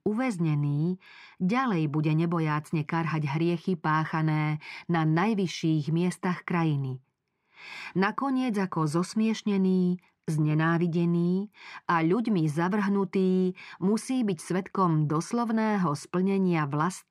uväznený, ďalej bude nebojácne karhať hriechy páchané na najvyšších miestach krajiny. Nakoniec ako zosmiešnený Znenávidený a ľuďmi zavrhnutý, musí byť svetkom doslovného splnenia